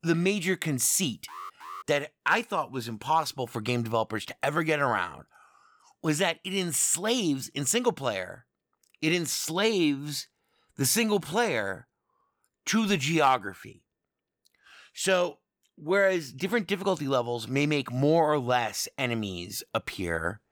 the major conceit that I thought was impossible for game developers to ever get around. Was that it enslaves in single player. It enslaves the single player to the geography. So whereas different difficulty levels may make more or less enemies appear